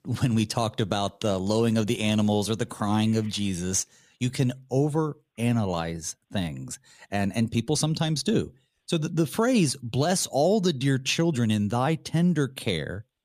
when we talked about the lowing of the animals or the crying of Jesus. You can overanalyze things, and and people sometimes do. So, the, the phrase, bless all the dear children in thy tender care